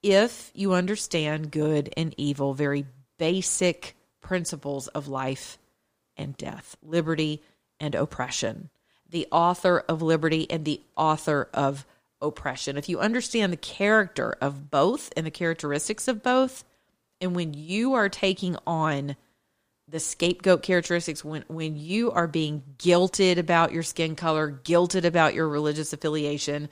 if you understand good and evil very basic principles of life and death liberty and oppression the author of liberty and the author of oppression if you understand the character of both and the characteristics of both and when you are taking on the scapegoat characteristics when, when you are being guilted about your skin color, guilted about your religious affiliation,